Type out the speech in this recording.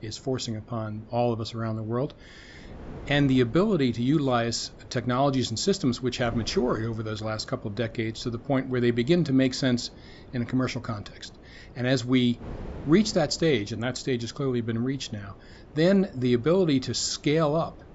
is forcing upon all of us around the world, and the ability to utilize technologies and systems which have matured over those last couple of decades to the point where they begin to make sense in a commercial context. And as we reach that stage, and that stage has clearly been reached now, then the ability to scale up